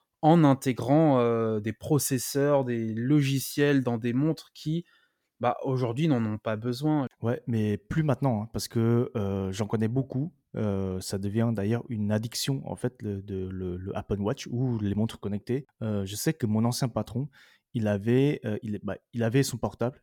en intégrant euh, des processeurs, des logiciels dans des montres qui, bah, aujourd'hui n'en ont pas besoin. Ouais, mais plus maintenant, hein, parce que euh, j'en connais beaucoup. Euh, ça devient d'ailleurs une addiction, en fait, le, de le Apple Watch ou les montres connectées. Euh, je sais que mon ancien patron, il avait, euh, il, bah, il avait son